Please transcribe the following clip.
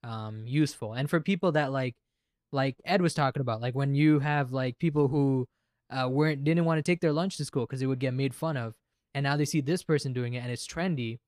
um, useful. And for people that like like Ed was talking about, like when you have like people who uh weren't didn't want to take their lunch to school because they would get made fun of, and now they see this person doing it and it's trendy,